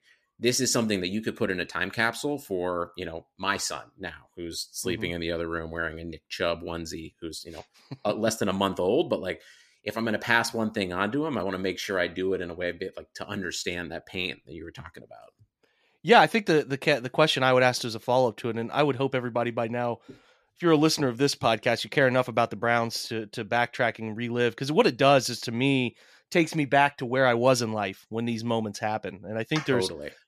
this is something that you could put in a time capsule for, you know, my son now who's sleeping mm-hmm. in the other room wearing a Nick Chubb onesie, who's, you know, less than a month old, but like, if I'm going to pass one thing on to him, I want to make sure I do it in a way a bit like to understand that pain that you were talking about. Yeah, I think the, the the question I would ask is a follow up to it, and I would hope everybody by now, if you're a listener of this podcast, you care enough about the Browns to to backtrack and relive. Because what it does is to me takes me back to where I was in life when these moments happen. And I think there's totally.